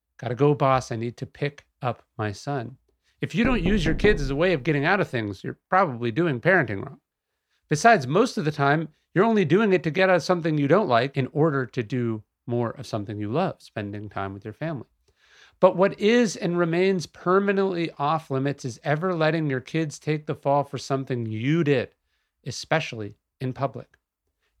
Gotta go, boss. I need to pick up my son. If you don't use your kids as a way of getting out of things, you're probably doing parenting wrong. Besides, most of the time, you're only doing it to get out of something you don't like in order to do more of something you love, spending time with your family. But what is and remains permanently off limits is ever letting your kids take the fall for something you did, especially in public.